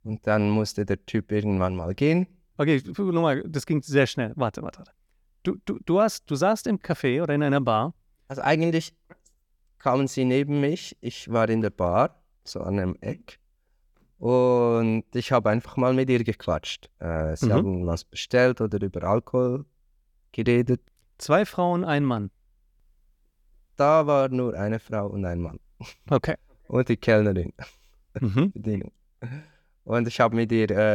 Und dann musste der Typ irgendwann mal gehen. Okay, nochmal, das ging sehr schnell. Warte, warte, warte. Du, du, du, du saßt im Café oder in einer Bar? Also eigentlich kamen sie neben mich. Ich war in der Bar, so an einem Eck. Und ich habe einfach mal mit ihr gequatscht. Sie mhm. haben was bestellt oder über Alkohol geredet. Zwei Frauen, ein Mann. Da war nur eine Frau und ein Mann. Okay. Und die Kellnerin. Mhm. Und ich habe mit ihr